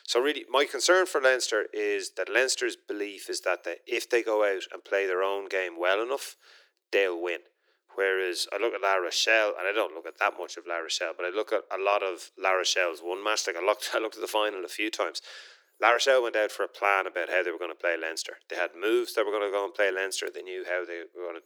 So really my concern for Leinster is that Leinster's belief is that, that if they go out and play their own game well enough, they'll win. Whereas I look at La Rochelle, and I don't look at that much of La Rochelle, but I look at a lot of La Rochelle's one match. Like I looked, I looked at the final a few times. La Rochelle went out for a plan about how they were going to play Leinster. They had moves that were going to go and play Leinster. They knew how they were going to